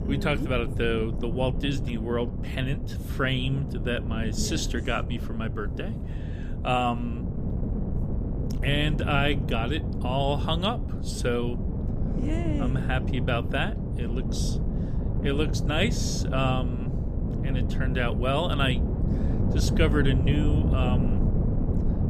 we nice. talked about it the the Walt Disney World pennant framed that my sister yes. got me for my birthday, um, and I got it all hung up. So, Yay. I'm happy about that. It looks it looks nice, um, and it turned out well. And I discovered a new um,